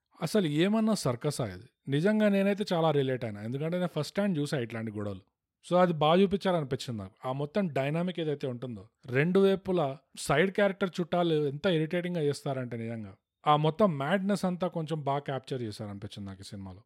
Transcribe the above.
అసలు ఏమన్నా సర్కస్ అయ్యేది నిజంగా నేనైతే చాలా రిలేట్ అయినా ఎందుకంటే నేను ఫస్ట్ హ్యాండ్ చూసా ఇట్లాంటి గొడవలు సో అది బాగా చూపించాలనిపించింది నాకు ఆ మొత్తం డైనామిక్ ఏదైతే ఉంటుందో రెండు వేపుల సైడ్ క్యారెక్టర్ చుట్టాలు ఎంత ఇరిటేటింగ్ గా చేస్తారంటే నిజంగా ఆ మొత్తం మ్యాడ్నెస్ అంతా కొంచెం బాగా క్యాప్చర్ చేశారనిపించింది నాకు ఈ